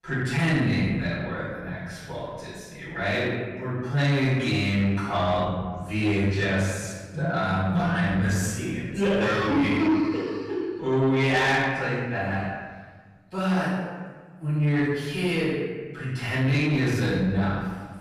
pretending that we're the next Walt Disney, right? We're playing a game called VHS uh, behind the scenes where we where we act like that. But... When you're a kid, pretending is enough